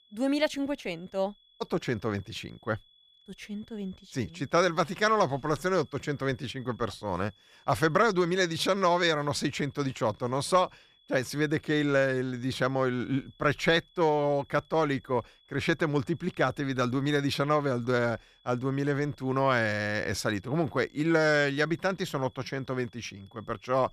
825. 825. Sì, Città del Vaticano la popolazione è 825 persone a febbraio 2019 erano 618. Non so, cioè, si vede che il, il, diciamo, il precetto cattolico crescete moltiplicatevi dal 2019 al, al 2021 è, è salito. Comunque, il, gli abitanti sono 825, perciò